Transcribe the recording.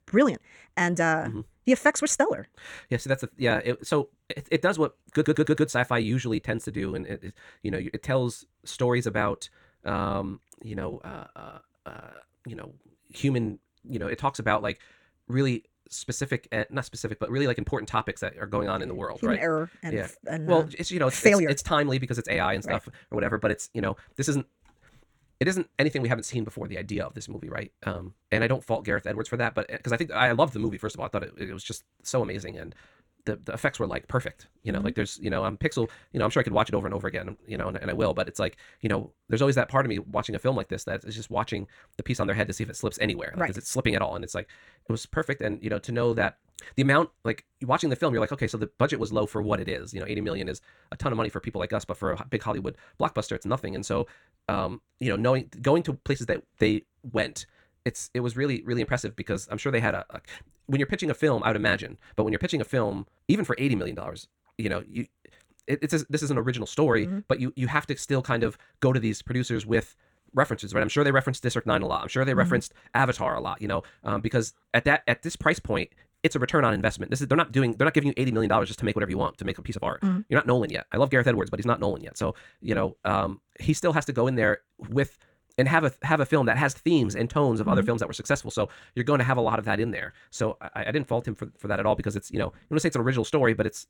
brilliant and uh mm-hmm. the effects were stellar yeah, so that's a, yeah, it so it it does what good sci-fi usually tends to do and it is you know, it tells stories about um, you know, uh, uh uh, you know, human, you know, it talks about like really specific and not specific but really like important topics that are going on in the world Human right error and yeah and well uh, it's you know it's failure it's, it's timely because it's ai and stuff right. or whatever but it's you know this isn't it isn't anything we haven't seen before the idea of this movie right Um and i don't fault gareth edwards for that but because i think i loved the movie first of all i thought it, it was just so amazing and the the effects were like perfect you know mm-hmm. like there's you know i'm um, pixel you know i'm sure i could watch it over and over again you know and, and i will but it's like you know there's always that part of me watching a film like this that is just watching the piece on their head to see if it slips anywhere because like, right. it's slipping at all and it's like it was perfect and you know to know that the amount like watching the film you're like okay so the budget was low for what it is you know 80 million is a ton of money for people like us but for a big hollywood blockbuster it's nothing and so um, you know, knowing going to places that they went, it's it was really really impressive because I'm sure they had a, a when you're pitching a film, I would imagine, but when you're pitching a film, even for 80 million dollars, you know, you it says this is an original story, mm-hmm. but you you have to still kind of go to these producers with references, right? I'm sure they referenced District Nine a lot, I'm sure they mm-hmm. referenced avatar a lot you know um, because at that at this price point it's a return on investment this is they're not doing they're not giving you $80 million just to make whatever you want to make a piece of art mm-hmm. you're not nolan yet i love gareth edwards but he's not nolan yet so you know um, he still has to go in there with and have a have a film that has themes and tones of mm-hmm. other films that were successful so you're going to have a lot of that in there so i i didn't fault him for for that at all because it's you know I'm gonna say it's an original story, but it's